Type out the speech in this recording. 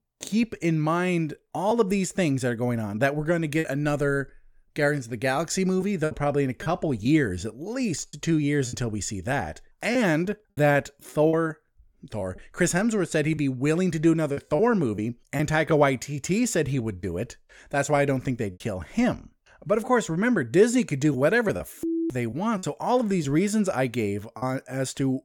keep in mind all of these things that are going on, that we're going to get another Guardians of the Galaxy movie, though probably in a couple years, at least two years until we see that. And that Thor, Thor, Chris Hemsworth said he'd be willing to do another Thor movie, and Taika Waititi said he would do it. That's why I don't think they'd kill him. But of course, remember, Disney could do whatever the f they want, so all of these reasons I gave on, as to